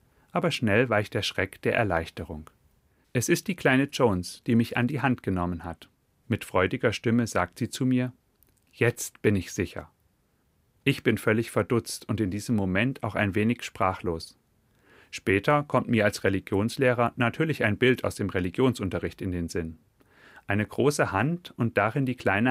Aber schnell weicht der Schreck der Erleichterung. Es ist die kleine Jones, die mich an die Hand genommen hat. Mit freudiger Stimme sagt sie zu mir, Jetzt bin ich sicher. Ich bin völlig verdutzt und in diesem Moment auch ein wenig sprachlos. Später kommt mir als Religionslehrer natürlich ein Bild aus dem Religionsunterricht in den Sinn. Eine große Hand und darin die